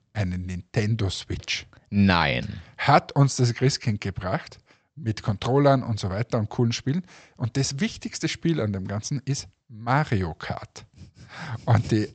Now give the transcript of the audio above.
eine Nintendo Switch. Nein. Hat uns das Christkind gebracht mit Controllern und so weiter und coolen Spielen. Und das wichtigste Spiel an dem Ganzen ist Mario Kart. Und die